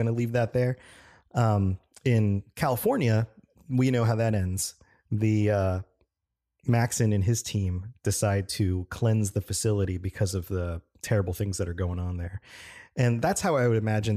to leave that there um, in california we know how that ends the uh, maxon and his team decide to cleanse the facility because of the terrible things that are going on there and that's how i would